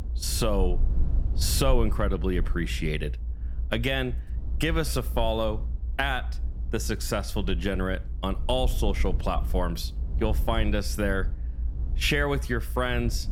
so so incredibly appreciated Again, give us a follow at the Successful Degenerate on all social platforms. You'll find us there. Share with your friends,